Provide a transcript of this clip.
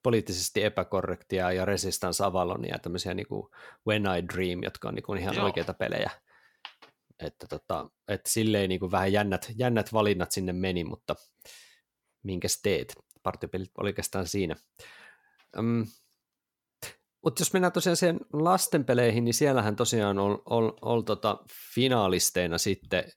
poliittisesti epäkorrektia ja Resistance Avalonia, tämmöisiä niin When I Dream, jotka on niinku ihan Joo. oikeita pelejä. Että tota, et silleen niinku vähän jännät, jännät, valinnat sinne meni, mutta minkäs teet? partiopelit oikeastaan siinä. mutta um, jos mennään tosiaan siihen lasten peleihin, niin siellähän tosiaan on, tota, finaalisteena finaalisteina sitten